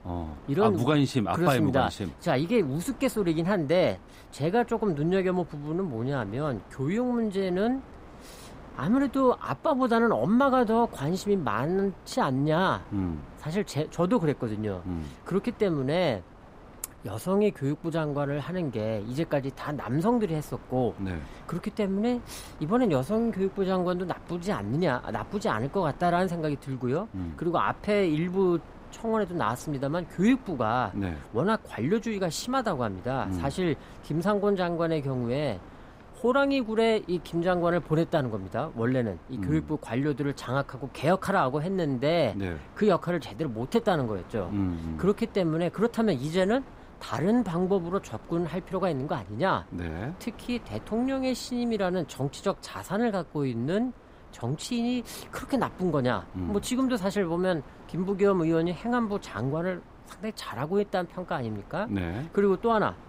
이런 아, 무관심 우, 아빠의 무관심. 자 이게 우스갯소리긴 한데 제가 조금 눈여겨본 부분은 뭐냐하면 교육 문제는. 아무래도 아빠보다는 엄마가 더 관심이 많지 않냐. 음. 사실 제, 저도 그랬거든요. 음. 그렇기 때문에 여성의 교육부 장관을 하는 게 이제까지 다 남성들이 했었고, 네. 그렇기 때문에 이번엔 여성 교육부 장관도 나쁘지 않느냐, 나쁘지 않을 것 같다라는 생각이 들고요. 음. 그리고 앞에 일부 청원에도 나왔습니다만 교육부가 네. 워낙 관료주의가 심하다고 합니다. 음. 사실 김상곤 장관의 경우에 호랑이 굴에 이 김장관을 보냈다는 겁니다 원래는 이 교육부 음. 관료들을 장악하고 개혁하라고 하고 했는데 네. 그 역할을 제대로 못 했다는 거였죠 음음. 그렇기 때문에 그렇다면 이제는 다른 방법으로 접근할 필요가 있는 거 아니냐 네. 특히 대통령의 신임이라는 정치적 자산을 갖고 있는 정치인이 그렇게 나쁜 거냐 음. 뭐 지금도 사실 보면 김부겸 의원이 행안부 장관을 상당히 잘하고 있다는 평가 아닙니까 네. 그리고 또 하나